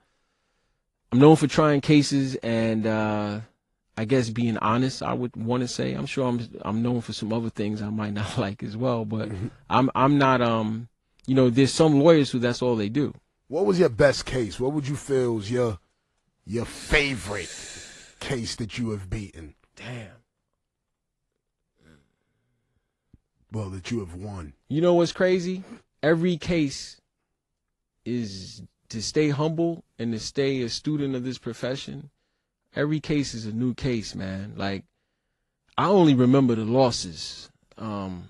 I'm known for trying cases and uh I guess being honest, I would wanna say. I'm sure I'm I'm known for some other things I might not like as well, but mm-hmm. I'm I'm not um you know, there's some lawyers who that's all they do. What was your best case? What would you feel was your your favorite case that you have beaten? Damn. Well, that you have won. You know what's crazy? Every case is to stay humble and to stay a student of this profession. Every case is a new case, man. Like, I only remember the losses. Um,